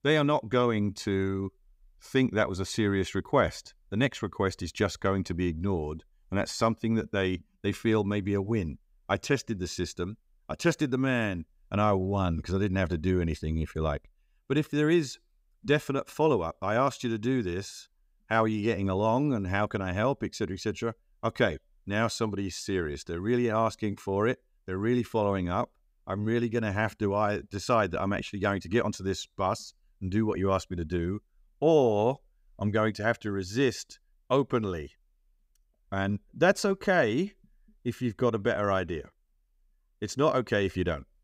they are not going to think that was a serious request. The next request is just going to be ignored. And that's something that they, they feel may be a win i tested the system i tested the man and i won because i didn't have to do anything if you like but if there is definite follow-up i asked you to do this how are you getting along and how can i help etc cetera, etc cetera. okay now somebody's serious they're really asking for it they're really following up i'm really going to have to decide that i'm actually going to get onto this bus and do what you asked me to do or i'm going to have to resist openly and that's okay if you've got a better idea. It's not okay if you don't.